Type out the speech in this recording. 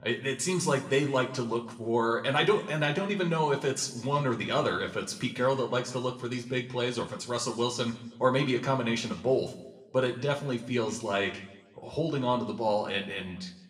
it, it seems like they like to look for and I don't and I don't even know if it's one or the other if it's Pete Carroll that likes to look for these big plays or if it's Russell Wilson or maybe a combination of both, but it definitely feels like holding on to the ball and and